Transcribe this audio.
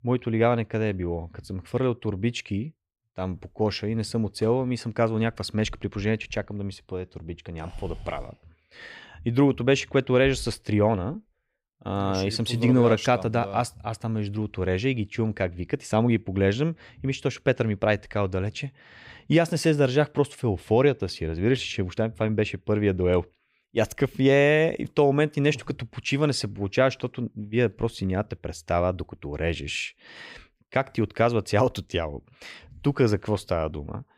моето лигаване къде е било? Като съм хвърлял турбички там по коша и не съм оцел, и съм казвал някаква смешка при положение, че чакам да ми се пъде турбичка, нямам какво да правя. И другото беше, което режа с триона, а, ще и съм си поздравя, дигнал ръката, щава, да, да, Аз, аз там между другото режа и ги чувам как викат и само ги поглеждам и мисля, точно Петър ми прави така отдалече. И аз не се издържах просто в еуфорията си, разбираш, че въобще това ми беше първия дуел. И аз такъв е и в този момент и нещо като почиване се получава, защото вие просто си нямате представа докато режеш. Как ти отказва цялото тяло? Тук за какво става дума?